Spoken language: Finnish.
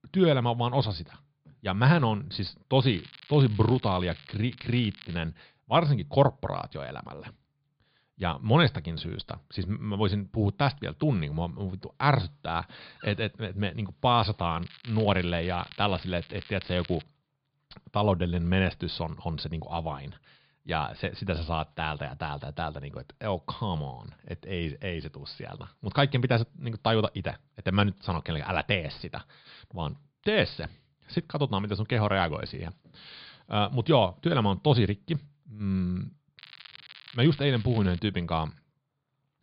työelämä on vaan osa sitä. Ja mähän on siis tosi, tosi brutaali ja kri- kriittinen, varsinkin korporaatioelämälle. Ja monestakin syystä, siis mä voisin puhua tästä vielä tunnin, kun mun vittu ärsyttää, että me paasataan nuorille ja tällaisille, että, että se joku taloudellinen menestys on, on se avain. Ja se, sitä sä saat täältä ja täältä ja täältä, että oh come on, että ei, ei se tuu sieltä. Mutta kaikkien pitäisi tajuta itse, että mä nyt sano kenellekään älä tee sitä, vaan tee se. Sitten katsotaan, miten sun keho reagoi siihen. Mutta joo, työelämä on tosi rikki. Mä just eilen puhuin noin tyypin